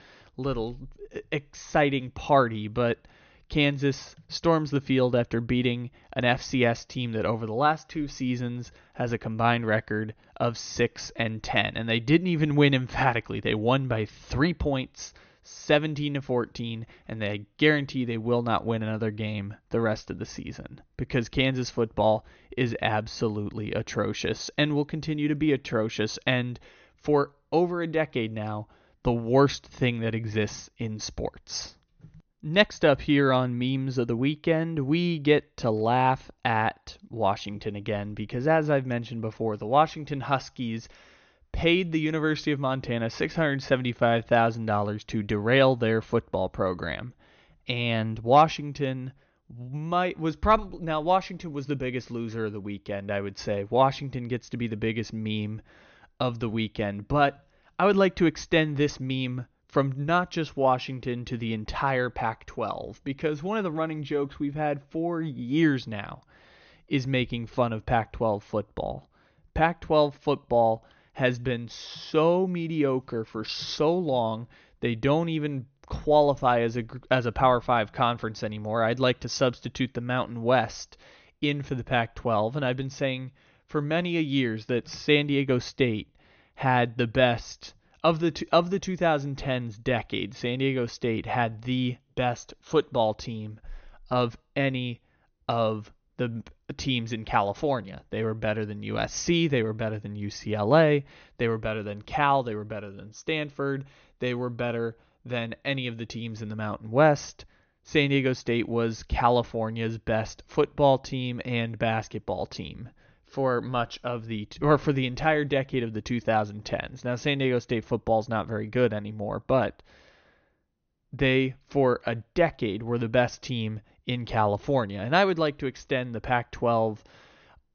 little exciting party. but kansas storms the field after beating an fcs team that over the last two seasons has a combined record of 6 and 10. and they didn't even win emphatically. they won by three points. 17 to 14 and they guarantee they will not win another game the rest of the season because Kansas football is absolutely atrocious and will continue to be atrocious and for over a decade now the worst thing that exists in sports. Next up here on memes of the weekend, we get to laugh at Washington again because as I've mentioned before, the Washington Huskies paid the University of Montana $675,000 to derail their football program. And Washington might was probably now Washington was the biggest loser of the weekend, I would say. Washington gets to be the biggest meme of the weekend, but I would like to extend this meme from not just Washington to the entire Pac-12 because one of the running jokes we've had for years now is making fun of Pac-12 football. Pac-12 football has been so mediocre for so long, they don't even qualify as a as a Power Five conference anymore. I'd like to substitute the Mountain West in for the Pac-12, and I've been saying for many a years that San Diego State had the best of the of the 2010s decade. San Diego State had the best football team of any of the Teams in California. They were better than USC. They were better than UCLA. They were better than Cal. They were better than Stanford. They were better than any of the teams in the Mountain West. San Diego State was California's best football team and basketball team for much of the, or for the entire decade of the 2010s. Now, San Diego State football is not very good anymore, but they, for a decade, were the best team in California. And I would like to extend the Pac 12